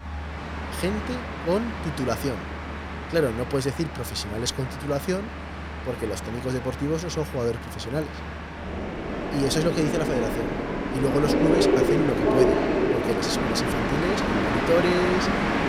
gente con titulación. Claro, no puedes decir profesionales con titulación porque los técnicos deportivos no son jugadores profesionales. Y eso es lo que dice la federación. Y luego los clubes hacen lo que pueden. Porque en las escuelas infantiles hay monitores